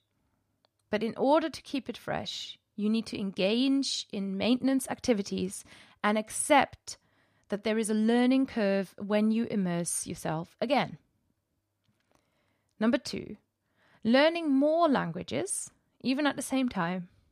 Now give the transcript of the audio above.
but in order to keep it fresh you need to engage in maintenance activities and accept that there is a learning curve when you immerse yourself again number two learning more languages even at the same time